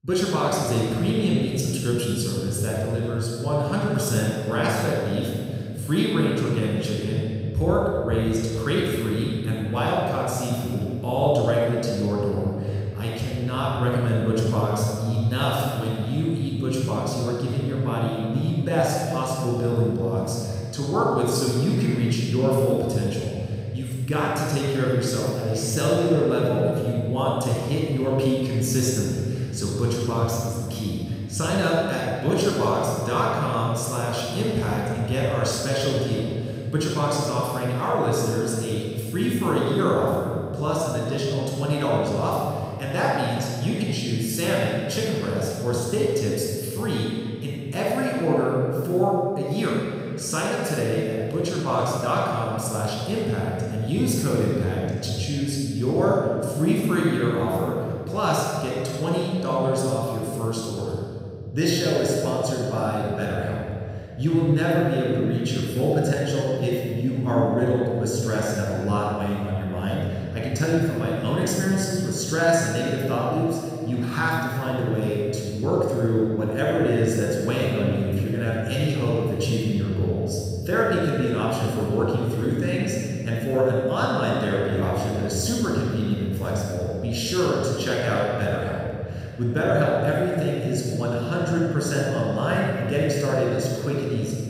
ButcherBox is a premium meat subscription service that delivers 100% grass fed beef, free range organic chicken, pork raised, crate free, and wild caught seafood all directly to your door. I cannot recommend ButcherBox enough. When you eat ButcherBox, you are giving your body the best possible building blocks to work with so you can reach your full potential you've got to take care of yourself at a cellular level if you want to hit your peak consistently so butcherbox is the key sign up at butcherbox.com slash impact and get our special deal butcherbox is offering our listeners a free for a year offer plus an additional $20 off and that means you can choose salmon chicken breast or steak tips free in every order for a year. Sign up today at butcherbox.com/impact and use code IMPACT to choose your free for a year offer, plus get $20 off your first order. This show is sponsored by BetterHelp. You will never be able to reach your full potential if you are riddled with stress and have a lot weighing on your mind. I can tell you from my own experiences with stress and negative thought loops, you have to find a way to work through whatever it is that's weighing on you if you're going to have any hope of achieving your goals. Therapy can be an option for working through things, and for an online therapy option that is super convenient and flexible, be sure to check out BetterHelp. With BetterHelp, everything is 100% online, and getting started is quick and easy.